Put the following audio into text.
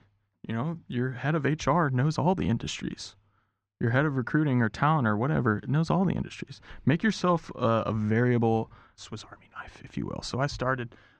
You know, your head of HR knows all the industries. Your head of recruiting or talent or whatever knows all the industries. Make yourself a, a variable Swiss Army knife, if you will. So I started,